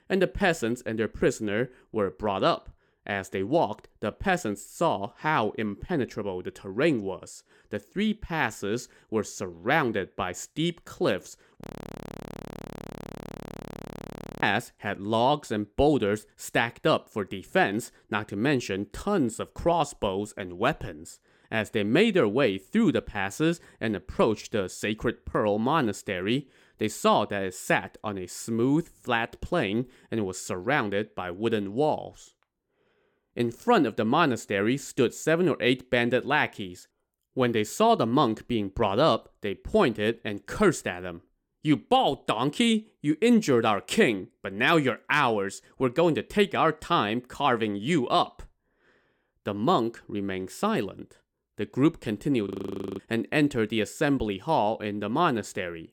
and the peasants and their prisoner were brought up. As they walked, the peasants saw how impenetrable the terrain was. The three passes were surrounded by steep cliffs with pass had logs and boulders stacked up for defense, not to mention tons of crossbows and weapons. As they made their way through the passes and approached the Sacred Pearl Monastery, they saw that it sat on a smooth, flat plain and was surrounded by wooden walls. In front of the monastery stood seven or eight banded lackeys. When they saw the monk being brought up, they pointed and cursed at him. You bald donkey! You injured our king, but now you're ours. We're going to take our time carving you up. The monk remained silent. The group continued and entered the assembly hall in the monastery.